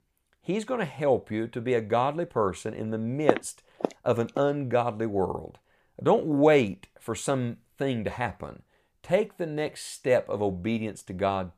He's going to help you to be a godly person in the midst of an ungodly world. Don't wait for something to happen. Take the next step of obedience to God